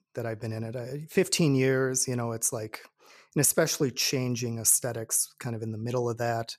that I've been in it. I, fifteen years, you know, it's like, and especially changing aesthetics, kind of in the middle of that,